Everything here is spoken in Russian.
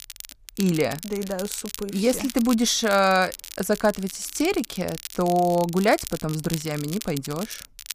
Или? Доедаю супы если все. Если ты будешь э, закатывать истерики, то гулять потом с друзьями не пойдешь.